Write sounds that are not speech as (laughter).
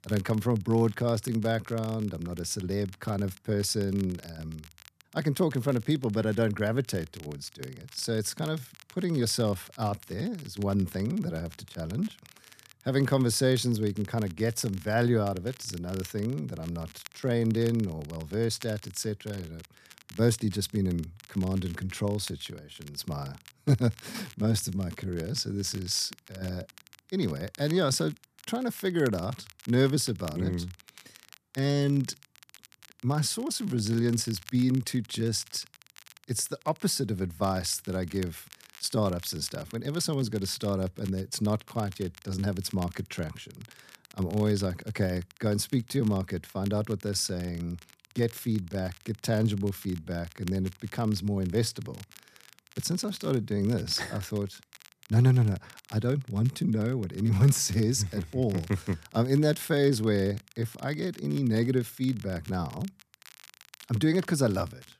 I don't come from a broadcasting background. I'm not a celeb kind of person. Um, I can talk in front of people, but I don't gravitate towards doing it. So it's kind of putting yourself out there is one thing that I have to challenge. Having conversations where you can kind of get some value out of it is another thing that I'm not trained in or well versed at, etc, you know. Mostly just been in command and control situations, my (laughs) Most of my career. So, this is uh, anyway, and yeah, so trying to figure it out, nervous about mm-hmm. it. And my source of resilience has been to just, it's the opposite of advice that I give startups and stuff. Whenever someone's got a startup and it's not quite yet, doesn't have its market traction, I'm always like, okay, go and speak to your market, find out what they're saying, get feedback, get tangible feedback, and then it becomes more investable but since i started doing this i thought no no no no i don't want to know what anyone says at all (laughs) i'm in that phase where if i get any negative feedback now i'm doing it because i love it